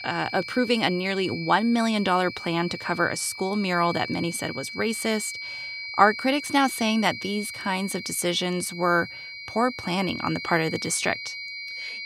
uh, approving a nearly one million dollar plan to cover a school mural that many said was racist, are critics now saying that these kinds of decisions were poor planning on the part of the district?